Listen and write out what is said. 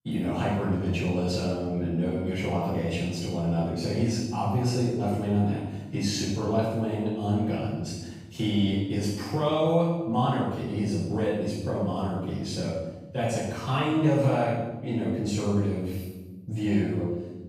you know hyper individualism and no mutual obligations to one another so he's obviously left wing on that he's super left wing on guns he is pro monarchy he's a brit and he's pro monarchy so that's a kind of a you know conservative view